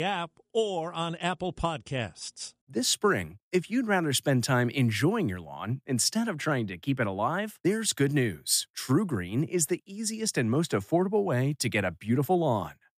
app or on Apple Podcasts. This spring, if you'd rather spend time enjoying your lawn instead of trying to keep it alive, there's good news. True Green is the easiest and most affordable way to get a beautiful lawn.